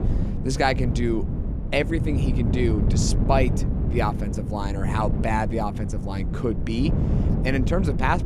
this guy can do everything he can do despite the offensive line or how bad the offensive line could be. And in terms of pass